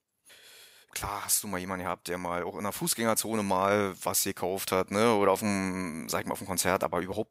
Klar, hast du mal jemanden gehabt, der mal auch in der Fußgängerzone mal was gekauft hat, ne? oder auf dem, sag ich mal, auf dem Konzert, aber